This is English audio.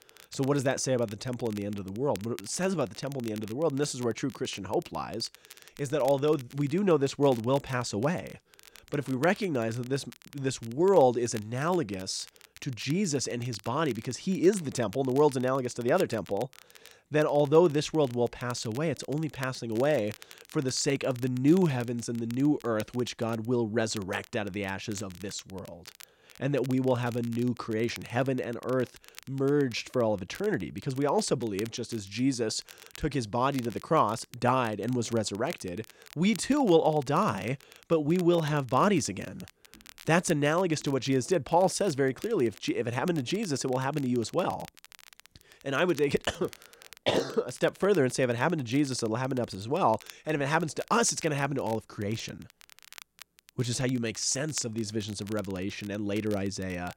So, what does that say about the temple and the end of the world? What it says about the temple and the end of the world, and this is where true Christian hope lies, is that although we do know this world will pass away, but if we recognize that this this world is analogous to Jesus and His body, because he is the temple and the world's analogous to the other temple, then although this world will pass away, it's only passing away for the sake of the new heavens and the new earth which God will resurrect out of the ashes of this world. And that we will have a new creation, heaven and earth merged for all of eternity. Because we also believe, just as Jesus took his body to the cross, died, and was resurrected, we too will all die, but we will have bodies again. That's analogous to what Jesus did. Paul says very clearly if, G- if it happened to Jesus, it will happen to you as well. And I would take it a step further and say if it happened to Jesus, it'll happen to us as well. And if it happens to us, it's going to happen to all of creation. Which is how you make sense of these visions of Revelation and later Isaiah